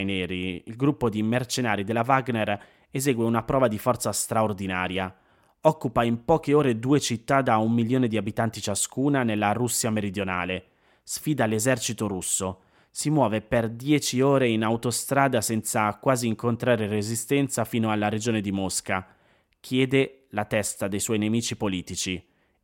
il gruppo di mercenari della Wagner esegue una prova di forza straordinaria. Occupa in poche ore due città da un milione di abitanti ciascuna nella Russia meridionale, sfida l'esercito russo. Si muove per dieci ore in autostrada senza quasi incontrare resistenza fino alla regione di Mosca, chiede la testa dei suoi nemici politici,